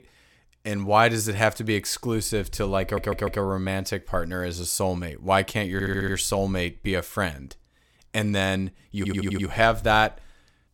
and why does it have to be exclusive to like a romantic partner as a soulmate? Why can't your soulmate be a friend? And then you have that